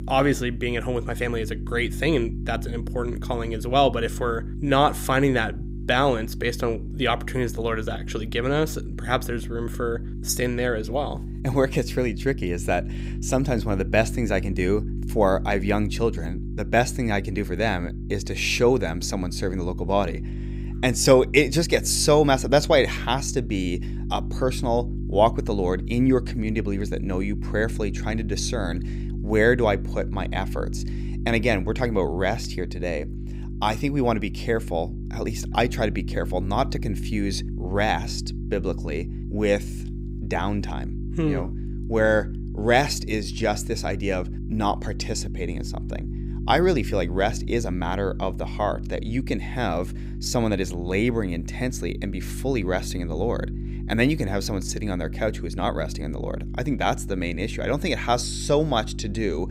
obviously being at home with my family is a great thing and that's an important calling as well but if we're not finding that balance based on the opportunities the lord has actually given us perhaps there's room for sin there as well and where it gets really tricky is that sometimes one of the best things I can do for I have young children, the best thing I can do for them is to show them someone serving the local body. And so it just gets so messed up. That's why it has to be a personal walk with the Lord in your community of believers that know you prayerfully, trying to discern where do I put my efforts. And again, we're talking about rest here today. I think we want to be careful, at least I try to be careful not to confuse rest biblically with downtime. You know, where rest is just this idea of not participating in something. I really feel like rest is a matter of the heart, that you can have someone that is laboring intensely and be fully resting in the Lord. And then you can have someone sitting on their couch who is not resting in the Lord. I think that's the main issue. I don't think it has so much to do